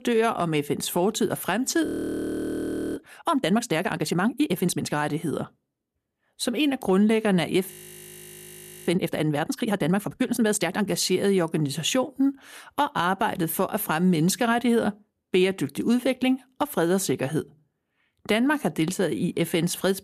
om FN's fortid og fremtid, og om Danmarks stærke engagement i FN's menneskerettigheder. Som en af grundlæggerne af FN efter 2. verdenskrig har Danmark fra begyndelsen været stærkt engageret i organisationen og arbejdet for at fremme menneskerettigheder, bæredygtig udvikling og fred og sikkerhed. Danmark har deltaget i FN's